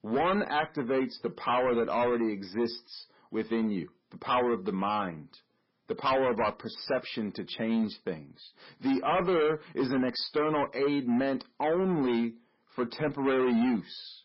One activates the power that already exists within you, the power of the mind, the power of our perception to change things. The other is an external aid meant only for temporary use.